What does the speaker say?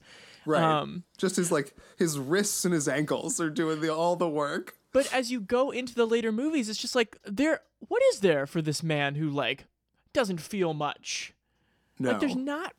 right? Um, just his like his wrists and his ankles are doing the, all the work. But as you go into the later movies, it's just like there. What is there for this man who like doesn't feel much? No like there's not